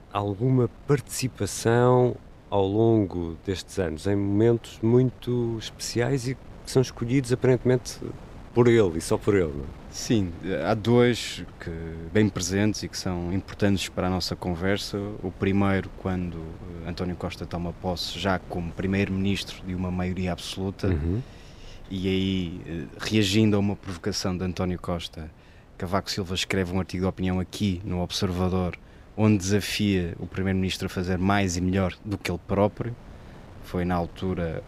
alguma participação ao longo destes anos em momentos muito especiais e que são escolhidos aparentemente por ele e só por ele não sim há dois que bem presentes e que são importantes para a nossa conversa o primeiro quando António Costa toma posse já como primeiro-ministro de uma maioria absoluta uhum. E aí, reagindo a uma provocação de António Costa, Cavaco Silva escreve um artigo de opinião aqui no Observador, onde desafia o Primeiro-Ministro a fazer mais e melhor do que ele próprio. Foi, na altura,